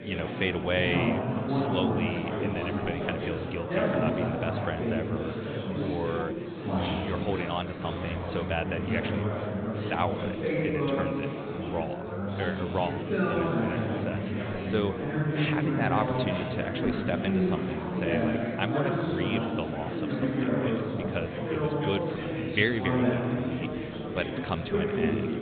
you know fade away slowly, and then everybody kind of feels guilty for not being the best friends ever, or you you're holding on to something so bad that you actually sour it and it turns it raw or wrong in a in a sense so having that opportunity to actually step into something and say like i'm going to grieve the loss of something good because it was good for me very very good for me but it's come to an end